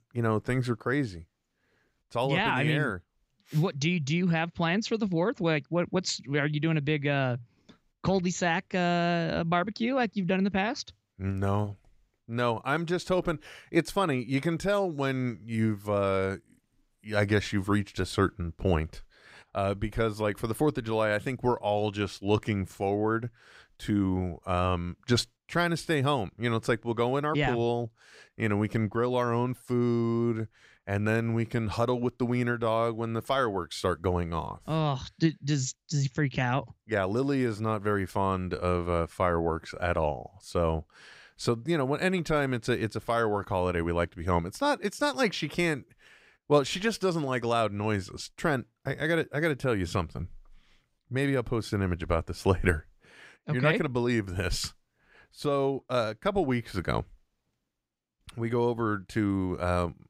You know, things are crazy. It's all yeah, up in the I air. Mean- what do you do you have plans for the 4th like what what's are you doing a big uh cul-de-sac uh barbecue like you've done in the past no no i'm just hoping it's funny you can tell when you've uh i guess you've reached a certain point uh because like for the 4th of july i think we're all just looking forward to um just trying to stay home you know it's like we'll go in our yeah. pool you know we can grill our own food and then we can huddle with the wiener dog when the fireworks start going off oh do, does does he freak out yeah lily is not very fond of uh, fireworks at all so so you know anytime it's a it's a firework holiday we like to be home it's not it's not like she can't well she just doesn't like loud noises trent i, I gotta i gotta tell you something maybe i'll post an image about this later okay. you're not gonna believe this so uh, a couple weeks ago we go over to uh,